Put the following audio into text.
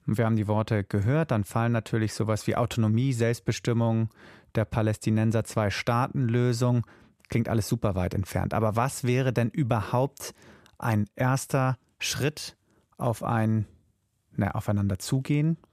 Wir haben die Worte gehört, dann fallen natürlich sowas wie Autonomie, Selbstbestimmung der Palästinenser, Zwei-Staaten-Lösung, klingt alles super weit entfernt aber was wäre denn überhaupt ein erster schritt auf ein na, aufeinander zugehen